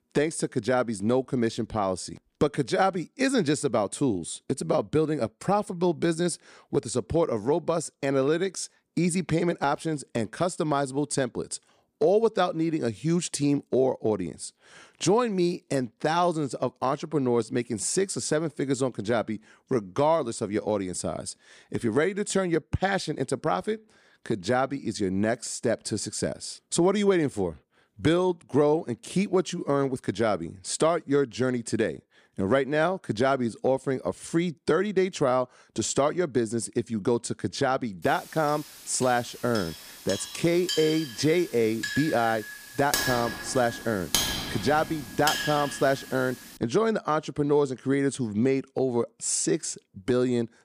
thanks to Kajabi's no commission policy. But Kajabi isn't just about tools, it's about building a profitable business with the support of robust analytics, easy payment options, and customizable templates. All without needing a huge team or audience. Join me and thousands of entrepreneurs making six or seven figures on Kajabi, regardless of your audience size. If you're ready to turn your passion into profit, Kajabi is your next step to success. So, what are you waiting for? Build, grow, and keep what you earn with Kajabi. Start your journey today. And right now, Kajabi is offering a free 30-day trial to start your business if you go to Kajabi.com slash earn. That's kajab dot slash earn. Kajabi.com slash earn and join the entrepreneurs and creators who've made over $6 billion.